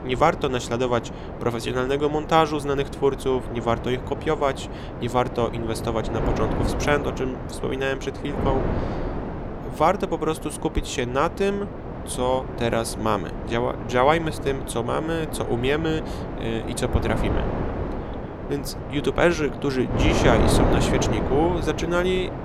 nie warto naśladować profesjonalnego montażu znanych twórców, nie warto ich kopiować, nie warto inwestować na początku w sprzęt, o czym wspominałem przed chwilką. Warto po prostu skupić się na tym, co teraz mamy. Działa- działajmy z tym, co mamy, co umiemy yy, i co potrafimy. Więc youtuberzy, którzy dzisiaj są na świeczniku, zaczynali